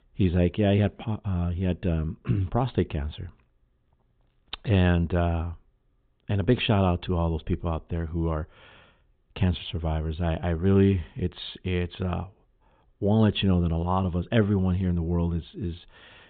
He's like, "Yeah, he had po- uh, he had um, prostate cancer." and uh and a big shout out to all those people out there who are cancer survivors i i really it's it's uh want to let you know that a lot of us everyone here in the world is is